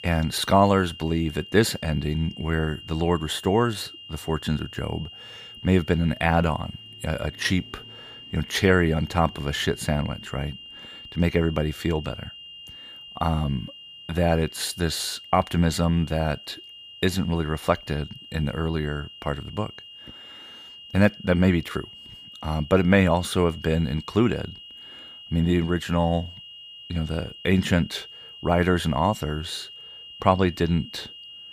And scholars believe that this ending, where the Lord restores the fortunes of Job, may have been an add on, a, a cheap you know cherry on top of a shit sandwich right to make everybody feel better um that it's this optimism that isn't really reflected in the earlier part of the book and that that may be true um but it may also have been included i mean the original you know the ancient writers and authors probably didn't